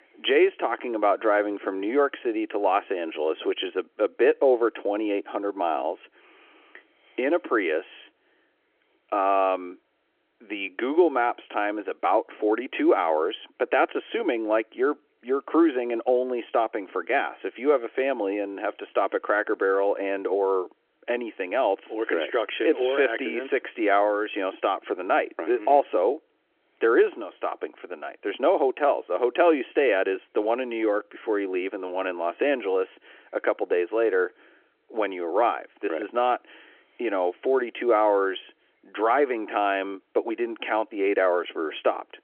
Jay's talking about driving from New York City to Los Angeles, which is a, a bit over 2800 miles in a Prius. Um the Google Maps time is about 42 hours, but that's assuming like you're you're cruising and only stopping for gas. If you have a family and have to stop at Cracker Barrel and or anything else or construction right. it's 50-60 hours you know stop for the night right. also there is no stopping for the night there's no hotels the hotel you stay at is the one in new york before you leave and the one in los angeles a couple of days later when you arrive this right. is not you know 42 hours driving time but we didn't count the eight hours we were stopped